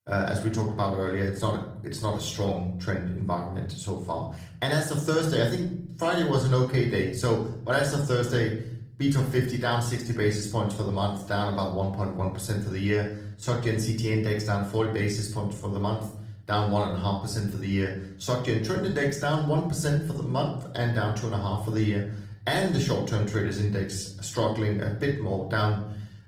as we talked about earlier, it's not a it's not a strong trend environment so far. And as of Thursday, I think Friday was an okay day. So, but as of Thursday, beat of 50, down 60 basis points for the month, down about 1.1 percent for the year. and so CT index down 40 basis points for the month down 1.5% for the year, Gen trend index down 1% for the month and down 2.5% for the year, and the short-term traders index struggling a bit more, down